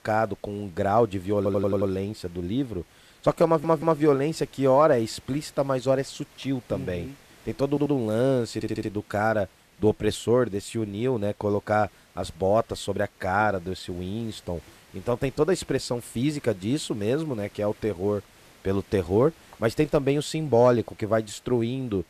com o grau de violência do livro. Só que é uma violência que ora é explícita, mas ora é sutil também. Uhum. Tem todo o um lance do cara do opressor desse Unil, né, colocar as botas sobre a cara desse Winston. Então tem toda a expressão física disso mesmo, né, que é o terror pelo terror, mas tem também o simbólico que vai destruindo